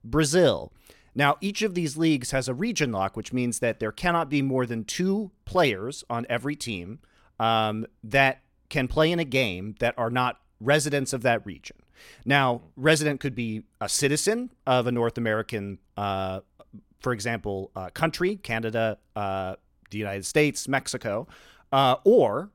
Brazil. Now, each of these leagues has a region lock, which means that there cannot be more than two players on every team um, that can play in a game that are not. Residents of that region. Now, resident could be a citizen of a North American, uh, for example, uh, country, Canada, uh, the United States, Mexico, uh, or